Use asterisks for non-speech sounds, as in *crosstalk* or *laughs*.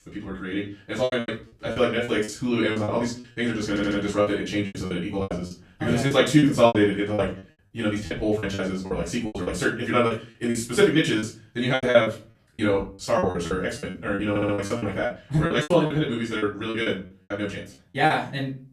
the people who are creating and it's all gonna like i feel like netflix hulu amazon all these things are just gonna disrupt it and change it mm-hmm. so that it equalizes because oh, yeah. it's it's like too consolidated into like you know these tentpole franchises or like sequels or like certain if you're not like in these specific niches then you have to have you know star wars or x-men or you know like something like that *laughs* where like small independent movies that are really good have no chance yeah and